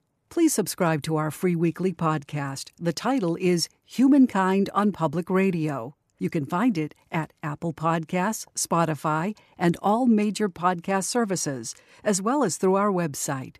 Please subscribe to our free weekly podcast. The title is Humankind on Public Radio. You can find it at Apple Podcasts, Spotify, and all major podcast services, as well as through our website.